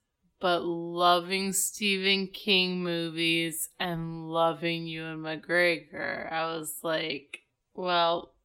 but loving Stephen King movies and loving You and McGregor. I was like, well,